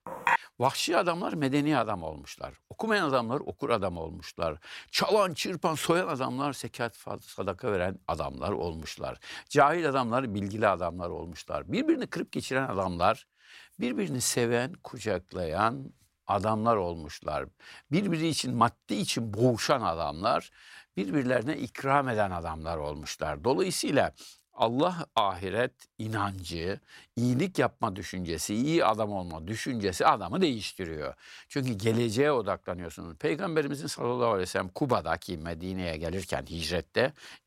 Vahşi adamlar medeni adam olmuşlar. Okumayan adamlar okur adam olmuşlar. Çalan, çırpan, soyan adamlar sekat, sadaka veren adamlar olmuşlar. Cahil adamlar bilgili adamlar olmuşlar. Birbirini kırıp geçiren adamlar, birbirini seven, kucaklayan adamlar olmuşlar. Birbiri için, maddi için boğuşan adamlar, birbirlerine ikram eden adamlar olmuşlar. Dolayısıyla Allah ahiret inancı, iyilik yapma düşüncesi, iyi adam olma düşüncesi adamı değiştiriyor. Çünkü geleceğe odaklanıyorsunuz. Peygamberimizin sallallahu aleyhi ve sellem Kuba'daki Medine'ye gelirken hicrette